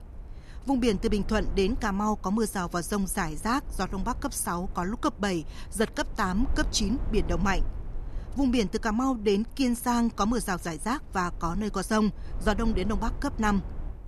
Vùng biển từ Bình Thuận đến Cà Mau có mưa rào và rông rải rác, gió đông bắc cấp 6 có lúc cấp 7, giật cấp 8, cấp 9, biển động mạnh. Vùng biển từ Cà Mau đến Kiên Giang có mưa rào rải rác và có nơi có sông, gió đông đến đông bắc cấp 5.